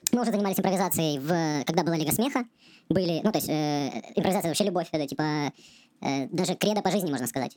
Мы уже занимались импровизацией в когда была лига смеха, были, ну то есть э, импровизация это вообще любовь, это типа э, даже кредо по жизни можно